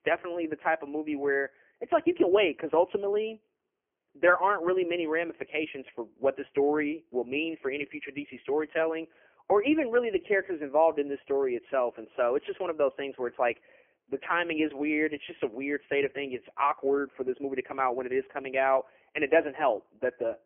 definitely the type of movie where it's like you can wait because ultimately there aren't really many ramifications for what the story will mean for any future DC storytelling or even really the characters involved in this story itself. And so it's just one of those things where it's like, the timing is weird. It's just a weird state of thing. It's awkward for this movie to come out when it is coming out. And it doesn't help that the